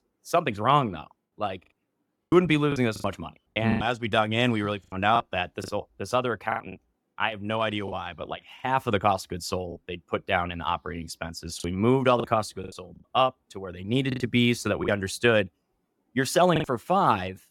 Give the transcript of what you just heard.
something's wrong though like you wouldn't be losing this much money and mm. as we dug in we really found out that this, this other accountant i have no idea why but like half of the cost of goods sold they put down in the operating expenses so we moved all the cost of goods sold up to where they needed to be so that we understood you're selling for 5